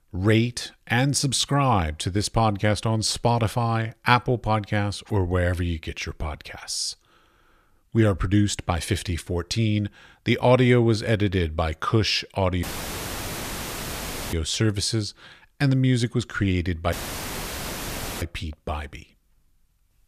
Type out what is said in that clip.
rate, and subscribe to this podcast on Spotify, Apple Podcasts, or wherever you get your podcasts. We are produced by 5014. The audio was edited by Kush Audio Services, and the music was created by Pete Bybee.